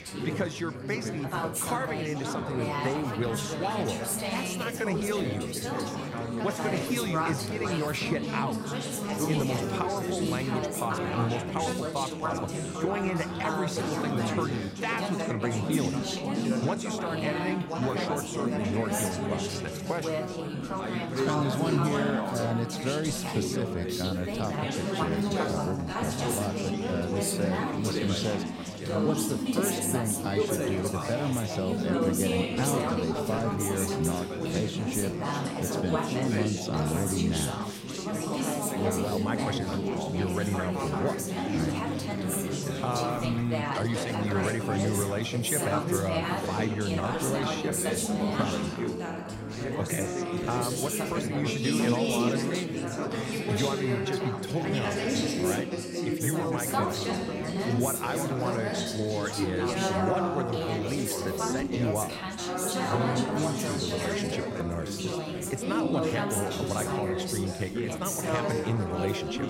because you're basically carving it into something that they will swallow. That's not going to heal you. What's going to heal you is getting your shit out in the most powerful language possible, in the most powerful thoughts possible, going into every single thing that's hurting you. That's what's going to bring the healing. Once you start editing, you are short circuiting your healing process. Next question. Sven, there's one here, and it's very specific on a topic that uh, you've covered and you cover a lot. But uh, this uh, listener says, What's the first thing I should do to better myself after getting out of a five year narc relationship? It's been four months. I'm ready now. Well, my question is you're ready now for what? Right. Um, are you saying you're ready for a new relationship after a five-year narc relationship? Probably not. Okay. Um, what's the first thing you should do? In all honesty, if you want me to just be totally honest with you, all right. If you were my client, what I would want to explore is what were the beliefs that set you up going into the relationship with the narcissist. It's not what ha- or what I call an extreme taker. It's not what happened in the